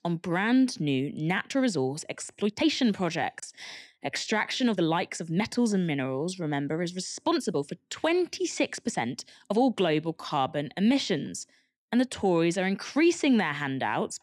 on brand new natural resource exploitation projects. Extraction of the likes of metals and minerals, remember, is responsible for 26% of all global carbon emissions. And the Tories are increasing their handouts,